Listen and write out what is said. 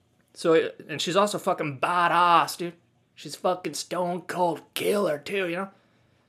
So, and she's also fucking badass, dude. She's fucking stone cold killer too, you know.